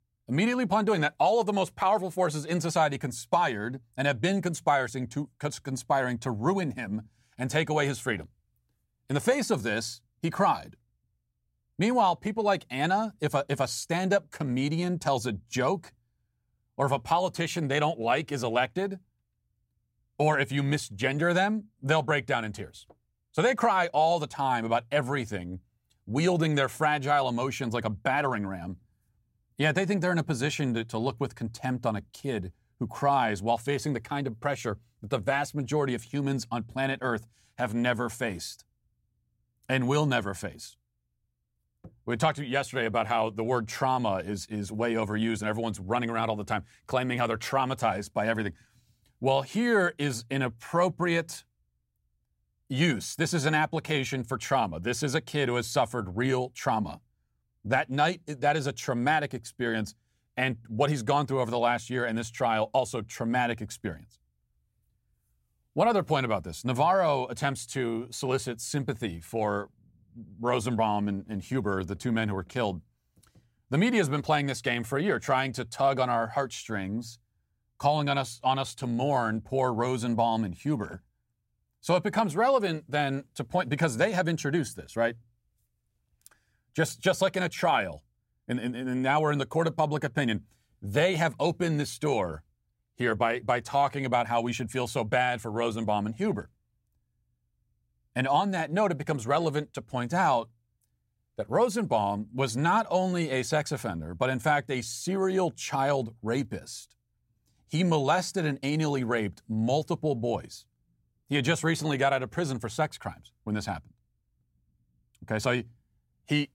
Immediately upon doing that, all of the most powerful forces in society conspired and have been conspiring to, conspiring to ruin him and take away his freedom. In the face of this, he cried. Meanwhile, people like Anna, if a, if a stand up comedian tells a joke, or if a politician they don't like is elected, or if you misgender them, they'll break down in tears. So they cry all the time about everything, wielding their fragile emotions like a battering ram. Yeah, they think they're in a position to, to look with contempt on a kid who cries while facing the kind of pressure that the vast majority of humans on planet Earth have never faced and will never face. We talked to you yesterday about how the word trauma is, is way overused and everyone's running around all the time claiming how they're traumatized by everything. Well, here is an appropriate use. This is an application for trauma. This is a kid who has suffered real trauma that night that is a traumatic experience and what he's gone through over the last year and this trial also traumatic experience one other point about this navarro attempts to solicit sympathy for rosenbaum and huber the two men who were killed the media has been playing this game for a year trying to tug on our heartstrings calling on us, on us to mourn poor rosenbaum and huber so it becomes relevant then to point because they have introduced this right just, just like in a trial, and, and, and now we're in the court of public opinion, they have opened this door here by, by talking about how we should feel so bad for Rosenbaum and Huber. And on that note, it becomes relevant to point out that Rosenbaum was not only a sex offender, but in fact a serial child rapist. He molested and annually raped multiple boys. He had just recently got out of prison for sex crimes when this happened. Okay, so. He, he